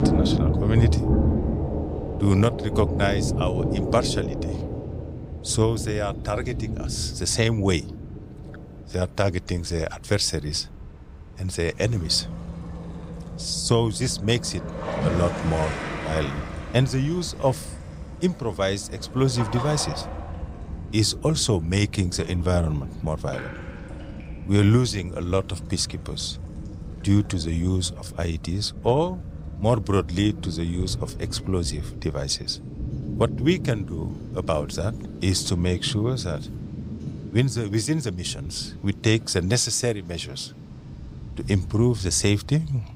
community, do not recognize our impartiality, so they are targeting us the same way they are targeting their adversaries and their enemies. So this makes it a lot more violent. And the use of improvised explosive devices is also making the environment more violent. We are losing a lot of peacekeepers due to the use of IEDs or more broadly to the use of explosive devices. What we can do about that is to make sure that within the, within the missions, we take the necessary measures to improve the safety